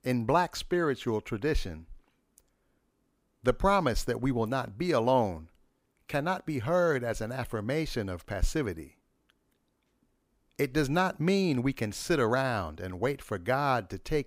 In black spiritual tradition, the promise that we will not be alone cannot be heard as an affirmation of passivity. It does not mean we can sit around and wait for God to